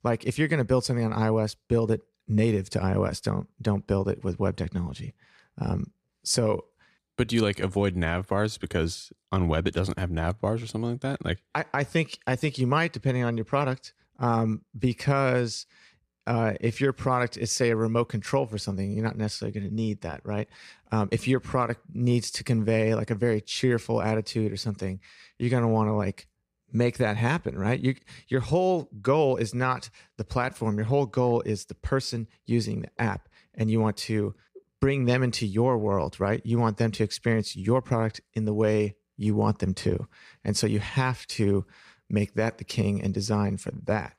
like if you're going to build something on ios build it native to ios don't don't build it with web technology um so but do you like avoid nav bars because on web it doesn't have nav bars or something like that? Like I, I think I think you might depending on your product. Um, because uh, if your product is say a remote control for something, you're not necessarily going to need that, right? Um, if your product needs to convey like a very cheerful attitude or something, you're going to want to like make that happen, right? Your your whole goal is not the platform. Your whole goal is the person using the app, and you want to bring them into your world right you want them to experience your product in the way you want them to and so you have to make that the king and design for